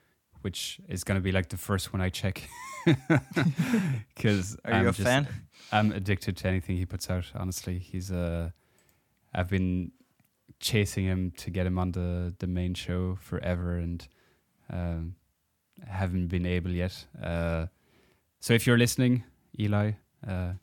which is going to be like the first one i check cuz <'Cause laughs> are I'm you a just, fan? I'm addicted to anything he puts out honestly. He's uh I've been chasing him to get him on the, the main show forever and um, haven't been able yet. Uh, so if you're listening, Eli, uh,